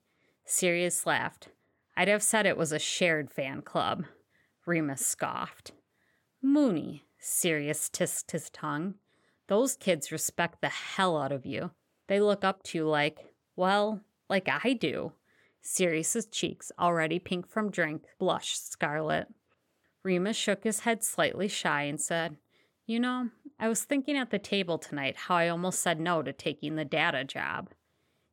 Sirius laughed. I'd have said it was a shared fan club. Remus scoffed. Moony, Sirius tisked his tongue. Those kids respect the hell out of you. They look up to you like, well, like I do. Sirius' cheeks, already pink from drink, blushed scarlet. Remus shook his head slightly shy and said, You know, I was thinking at the table tonight how I almost said no to taking the data job.